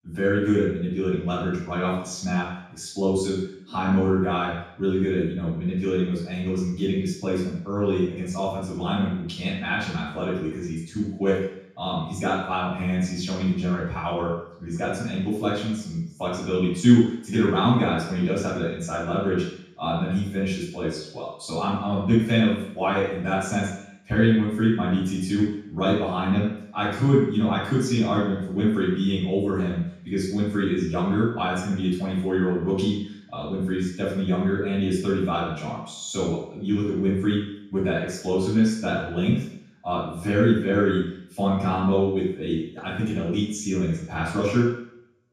Very good at manipulating leverage right off the snap. Explosive, high motor guy. Really good at you know manipulating those angles and getting displacement early against offensive linemen who can't match him athletically because he's too quick. Um, he's got violent hands. He's shown he can generate power. He's got some ankle flexion, some flexibility too to get around guys when he does have that inside leverage. Uh, and then he finishes plays as well. So I'm, I'm a big fan of Wyatt in that sense. Perry and Winfrey, my DT2, right behind him. I could, you know, I could see an argument for Winfrey being over him because Winfrey is younger. Wyatt's going to be a 24 year old rookie. Uh, Winfrey's definitely younger, and he has 35 inch arms. So you look at Winfrey with that explosiveness, that length a uh, very very fun combo with a i think an elite ceiling as a pass rusher